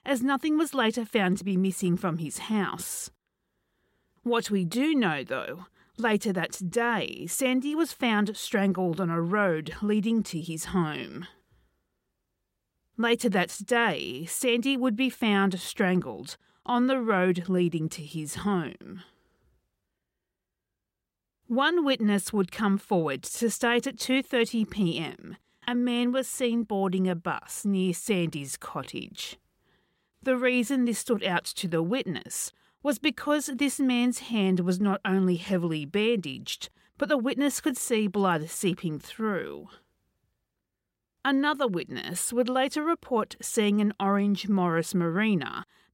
As nothing was later found to be missing from his house what we do know though later that day sandy was found strangled on a road leading to his home later that day sandy would be found strangled on the road leading to his home one witness would come forward to state at 2:30 p.m. a man was seen boarding a bus near sandy's cottage the reason this stood out to the witness was because this man's hand was not only heavily bandaged, but the witness could see blood seeping through. Another witness would later report seeing an Orange Morris Marina